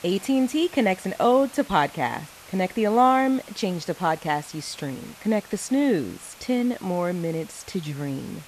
at&t connects an ode to podcast connect the alarm change the podcast you stream connect the snooze 10 more minutes to dream